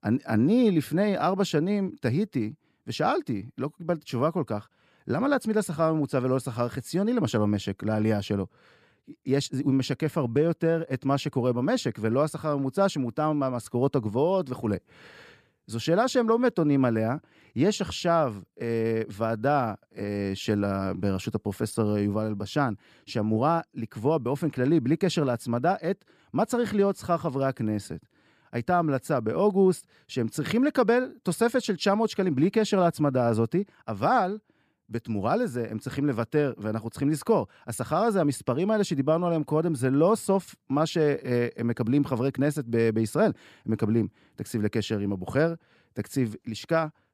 אני, אני לפני ארבע שנים תהיתי ושאלתי, לא קיבלתי תשובה כל כך, למה להצמיד לשכר הממוצע ולא לשכר חציוני למשל במשק, לעלייה שלו? יש, הוא משקף הרבה יותר את מה שקורה במשק ולא השכר הממוצע שמוטעם המשכורות הגבוהות וכולי. זו שאלה שהם לא מתונים עליה, יש עכשיו אה, ועדה אה, של בראשות הפרופסור יובל אלבשן, שאמורה לקבוע באופן כללי, בלי קשר להצמדה, את מה צריך להיות שכר חברי הכנסת. הייתה המלצה באוגוסט, שהם צריכים לקבל תוספת של 900 שקלים בלי קשר להצמדה הזאתי, אבל... בתמורה לזה הם צריכים לוותר ואנחנו צריכים לזכור, השכר הזה, המספרים האלה שדיברנו עליהם קודם זה לא סוף מה שהם מקבלים חברי כנסת ב- בישראל, הם מקבלים תקציב לקשר עם הבוחר, תקציב לשכה,